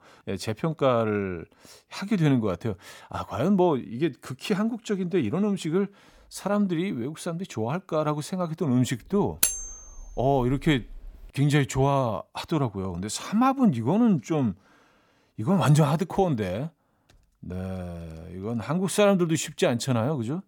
재평가를 하게 되는 것 같아요. 아 과연 뭐 이게 극히 한국적인 데 이런 음식을 사람들이 외국 사람들이 좋아할까라고 생각했던 음식도 어 이렇게 굉장히 좋아하더라고요. 근데 삼합은 이거는 좀 이건 완전 하드코어인데. 네. 이건 한국 사람들도 쉽지 않잖아요. 그죠?